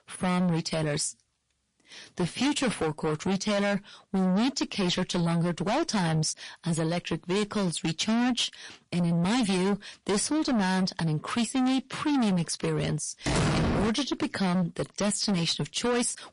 from retailers. The future forecourt retailer will need to cater to longer dwell times as electric vehicles recharge, and in my view, this will demand an increasingly premium experience in order to become the destination of choice